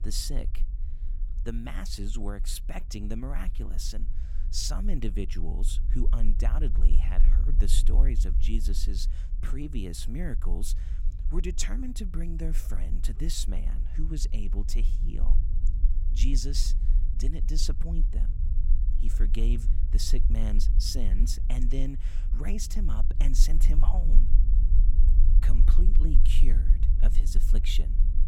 the sick. The masses were expecting the miraculous, and some individuals who undoubtedly had heard the stories of Jesus' previous miracles were determined to bring their friend to this man who was able to heal. Jesus didn't disappoint them. He forgave the sick man's sins and then raised him up and sent him home, completely cured of his affliction.